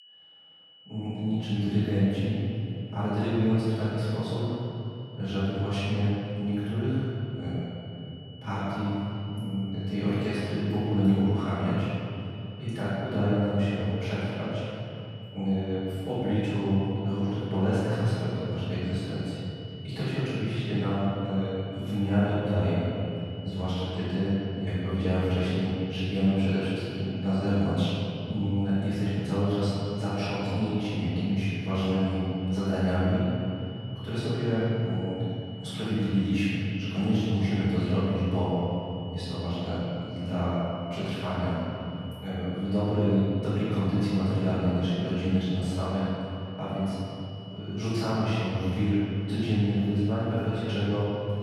niczym dyrygenci, ale dyrygujący w taki sposób, żeby właśnie niektórych partii tej orkiestry w ogóle nie uruchamiać i tak udaje nam się przetrwać w obliczu różnych bolesnych aspektów naszej egzystencji. I to się oczywiście nam w miarę udaje zwłaszcza kiedy, jak powiedziałem wcześniej, żyjemy przede wszystkim na zewnątrz. Jesteśmy cały czas zaprzątnięci jakimiś ważnymi zadaniami, które sobie usprawiedliwiliśmy, że koniecznie musimy to zrobić, bo jest to ważne dla przetrwania w dobrej, w dobrej kondycji materialnej naszej rodziny czy nas samych, a więc rzucamy się w wir codziennych wyzwań, w efekcie czego